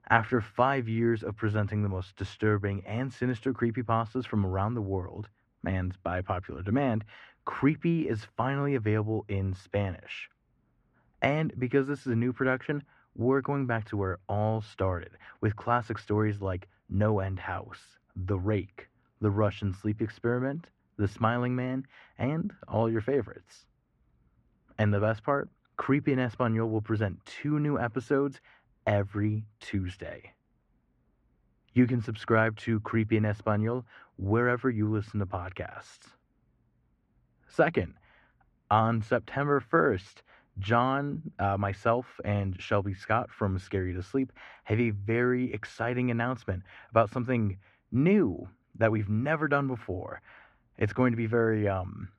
after five years of presenting the most disturbing and sinister creepy from around the world and by popular demand creepy is finally available in spanish and because this is a new production we're going back to where it all started with classic stories like No End House, The Rake, The Russian Sleep Experiment, The Smiling Man, and all your favorites. And the best part Creepy in Espanol will present two new episodes every Tuesday. You can subscribe to Creepy in Espanol wherever you listen to podcasts. Second, on September 1st, John, uh, myself, and Shelby Scott from Scary to Sleep have a very exciting announcement about something new that we've never done before. It's going to be very um,